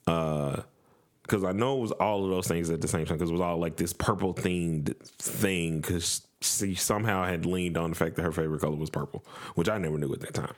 I know it was all of those things at the same time because it was all like this purple themed thing because. She somehow had leaned on the fact that her favorite color was purple, which I never knew at that time.